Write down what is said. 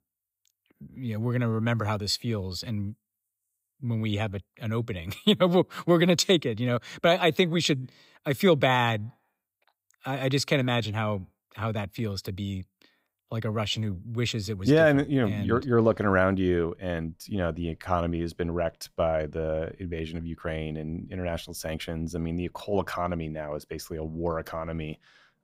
you know, we're going to remember how this feels. And when we have a, an opening, you know, we're, we're going to take it, you know, but I, I think we should, I feel bad. I, I just can't imagine how. How that feels to be like a Russian who wishes it was. Yeah, different. and you know, and you're, you're looking around you, and you know, the economy has been wrecked by the invasion of Ukraine and international sanctions. I mean, the whole economy now is basically a war economy.